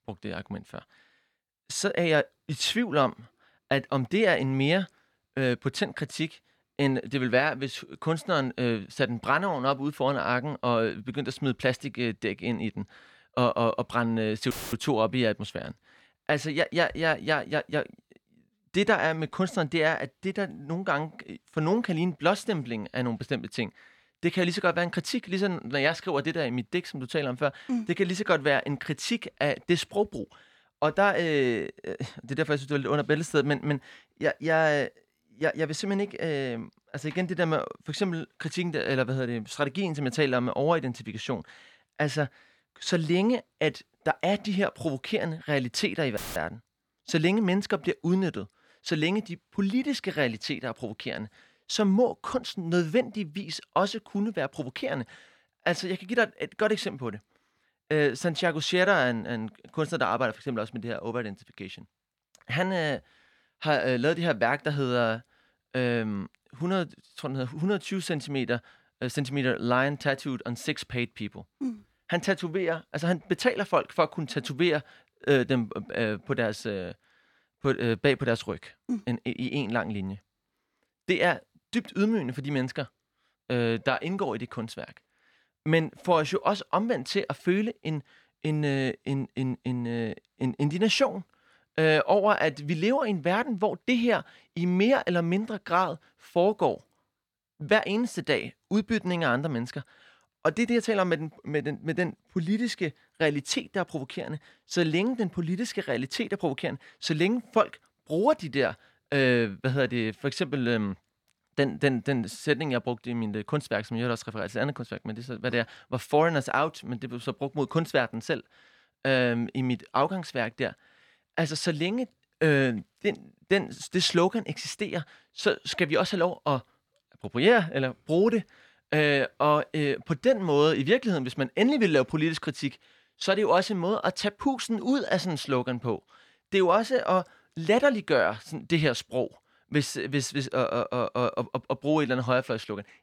brugte det argument før. Så er jeg i tvivl om, at om det er en mere øh, potent kritik, end det vil være, hvis kunstneren øh, satte en brændeovn op ude foran arken og begyndte at smide plastikdæk ind i den og, og, og brænde CO2 op i atmosfæren. Altså, ja, ja, ja, ja, ja, ja. det der er med kunstneren, det er, at det der nogle gange, for nogen kan lige en blåstempling af nogle bestemte ting, det kan lige så godt være en kritik, ligesom når jeg skriver det der i mit dæk, som du taler om før, mm. det kan lige så godt være en kritik af det sprogbrug. Og der, øh, det er derfor, jeg synes, det var lidt under sted, men, men jeg, jeg, jeg vil simpelthen ikke, øh, altså igen det der med for eksempel kritikken, eller hvad hedder det, strategien, som jeg taler om med overidentifikation. Altså, så længe at der er de her provokerende realiteter i verden, så længe mennesker bliver udnyttet, så længe de politiske realiteter er provokerende, så må kunsten nødvendigvis også kunne være provokerende. Altså, jeg kan give dig et godt eksempel på det. Santiago Sierra er en, en kunstner, der arbejder for eksempel også med det her overidentification. Han øh, har øh, lavet det her værk, der hedder øh, 100, 120 cm, uh, cm lion tattooed on six paid people. Mm. Han tatoverer, altså han betaler folk for at kunne tatovere øh, dem øh, på deres, øh, på, øh, bag på deres ryg mm. en, i, i en lang linje. Det er dybt ydmygende for de mennesker, øh, der indgår i det kunstværk men får os jo også omvendt til at føle en, en, en, en, en, en, en indignation øh, over, at vi lever i en verden, hvor det her i mere eller mindre grad foregår hver eneste dag udbytning af andre mennesker. Og det er det, jeg taler om med den, med den, med den politiske realitet, der er provokerende. Så længe den politiske realitet er provokerende, så længe folk bruger de der, øh, hvad hedder det for eksempel... Øh, den, den, den sætning, jeg brugte i mit kunstværk, som jeg også refererede til et andet kunstværk, men det, er så, hvad det er, var Foreigners Out, men det blev så brugt mod kunstverdenen selv, øh, i mit afgangsværk der. Altså, så længe øh, den, den, det slogan eksisterer, så skal vi også have lov at appropriere eller bruge det. Øh, og øh, på den måde, i virkeligheden, hvis man endelig vil lave politisk kritik, så er det jo også en måde at tage pusen ud af sådan en slogan på. Det er jo også at latterliggøre sådan det her sprog. Hvis at bruge et eller andet højrefløjslukker.